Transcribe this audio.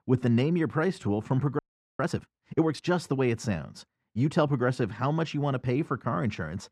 with the name your price tool from progressive it works just the way it sounds you tell progressive how much you want to pay for car insurance